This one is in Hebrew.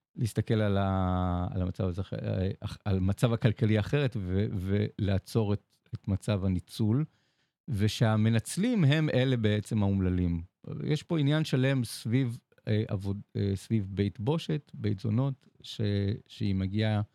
להסתכל על המצב הזה, על הכלכלי האחרת, ו- ולעצור את, את מצב הניצול. ושהמנצלים הם אלה בעצם האומללים. יש פה עניין שלם סביב, עבוד, סביב בית בושת, בית זונות, ש, שהיא מגיעה